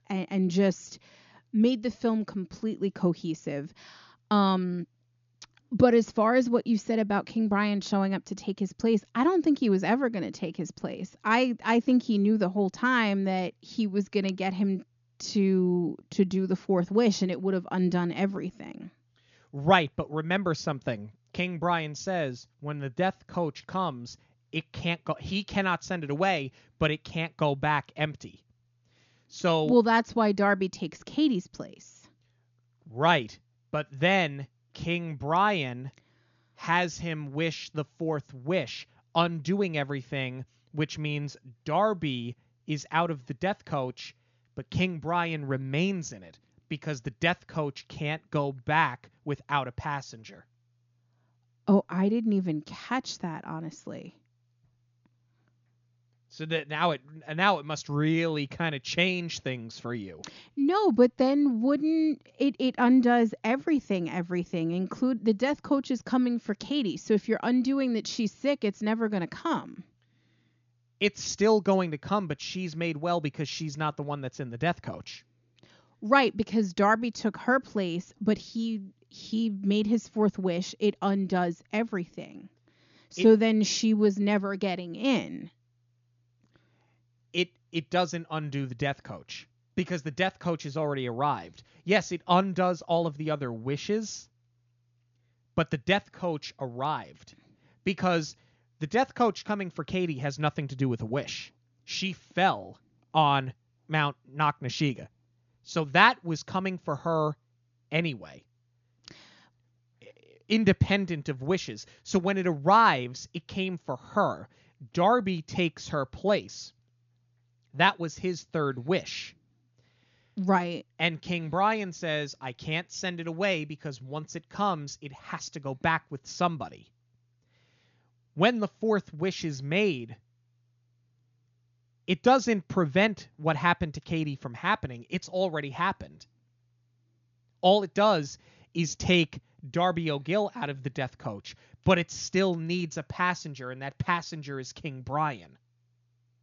and, and just made the film completely cohesive um but as far as what you said about King Brian showing up to take his place, I don't think he was ever gonna take his place. I, I think he knew the whole time that he was gonna get him to to do the fourth wish and it would have undone everything. Right. But remember something. King Brian says when the death coach comes, it can't go he cannot send it away, but it can't go back empty. So Well, that's why Darby takes Katie's place. Right. But then King Brian has him wish the fourth wish, undoing everything, which means Darby is out of the death coach, but King Brian remains in it because the death coach can't go back without a passenger. Oh, I didn't even catch that, honestly. So that now it now it must really kind of change things for you. No, but then wouldn't it it undoes everything? Everything include the death coach is coming for Katie. So if you are undoing that she's sick, it's never gonna come. It's still going to come, but she's made well because she's not the one that's in the death coach, right? Because Darby took her place, but he he made his fourth wish. It undoes everything. So it, then she was never getting in. It doesn't undo the death coach because the death coach has already arrived. Yes, it undoes all of the other wishes, but the death coach arrived. Because the death coach coming for Katie has nothing to do with a wish. She fell on Mount Nochnashiga. So that was coming for her anyway. Independent of wishes. So when it arrives, it came for her. Darby takes her place. That was his third wish. Right. And King Brian says I can't send it away because once it comes it has to go back with somebody. When the fourth wish is made, it doesn't prevent what happened to Katie from happening. It's already happened. All it does is take Darby O'Gill out of the death coach, but it still needs a passenger and that passenger is King Brian.